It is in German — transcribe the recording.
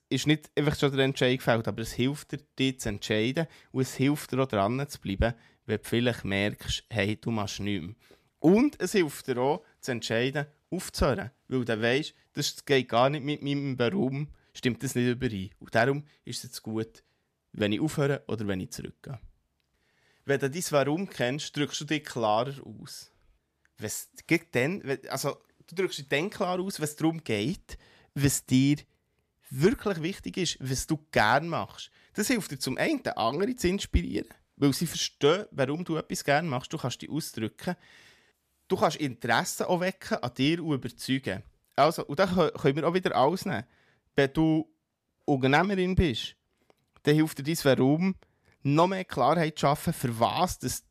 ist nicht einfach schon der Entscheid gefällt, aber es hilft dir, dich zu entscheiden und es hilft dir auch dran zu bleiben, wenn du vielleicht merkst, hey, du machst nichts mehr. Und es hilft dir, auch, zu entscheiden, aufzuhören. Weil du weißt, das geht gar nicht mit meinem Warum stimmt es nicht überein. Und darum ist es jetzt gut, wenn ich aufhöre oder wenn ich zurückgehe. Wenn du das warum kennst, drückst du dich klarer aus. Du drückst dich dann klar aus, was drum darum geht, was dir wirklich wichtig ist, was du gerne machst. Das hilft dir zum einen, den anderen zu inspirieren, weil sie verstehen, warum du etwas gerne machst. Du kannst dich ausdrücken du kannst Interesse auch wecken an dir und überzeugen also und da können wir auch wieder ausnehmen wenn du Unternehmerin bist dann hilft dir das, warum noch mehr Klarheit schaffen für was